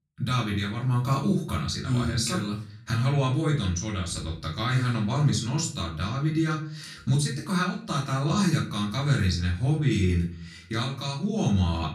Davidia varmaankaan uhkana siinä mm, vaiheessa. Kellä. Hän haluaa voiton sodassa, totta kai. Mm. Hän on valmis nostaa Davidia, mutta sitten kun hän ottaa tämän lahjakkaan kaverin sinne hoviin ja alkaa huomaa,